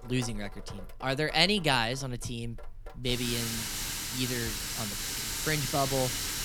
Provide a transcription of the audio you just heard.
losing record team. Are there any guys on a team maybe in? either on the fringe bubble